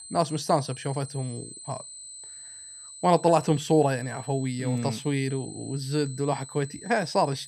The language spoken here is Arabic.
ناس مستانسه بشوفتهم وهذا وانا طلعتهم صوره يعني عفويه وتصوير وزد ولاحق كويتي صار